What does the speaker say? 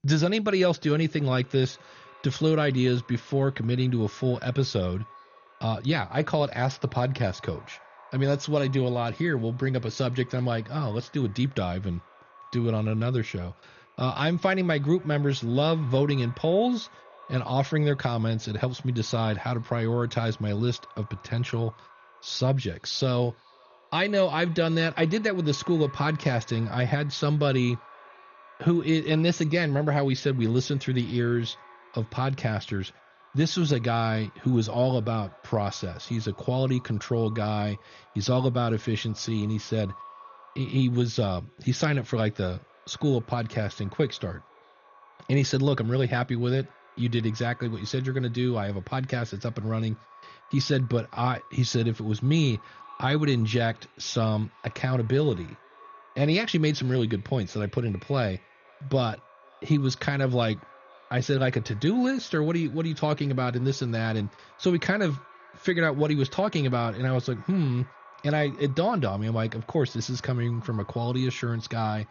Does anybody else do anything like this to float ideas before committing to a full episode? Uh, yeah, I call it ask the podcast coach. I mean that's what I do a lot here. We'll bring up a subject and I'm like, oh let's do a deep dive and do it on another show. Uh, I'm finding my group members love voting in polls and offering their comments It helps me decide how to prioritize my list of potential subjects. So I know I've done that I did that with the school of podcasting I had somebody, who is, and this again? Remember how we said we listened through the ears of podcasters. This was a guy who was all about process. He's a quality control guy. He's all about efficiency, and he said he was. Uh, he signed up for like the school of podcasting quick start, and he said, "Look, I'm really happy with it. You did exactly what you said you're going to do. I have a podcast that's up and running." He said, "But I, he said, "If it was me, I would inject some accountability." And he actually made some really good points that I put into play. But he was kind of like, I said, like a to-do list or what are, you, what are you talking about? And this and that. And so we kind of figured out what he was talking about. And I was like, hmm. And I it dawned on me. I'm like, of course, this is coming from a quality assurance guy,